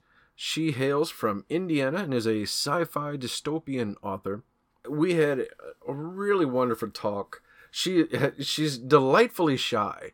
She hails from Indiana and is a sci-fi dystopian author. We had a really wonderful talk. She she's delightfully shy.